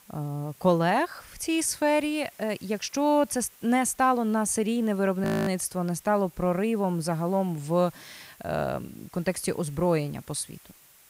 Колег в цій сфері, якщо це не стало на серійне виробництво, не стало проривом загалом в контексті озброєння по світу.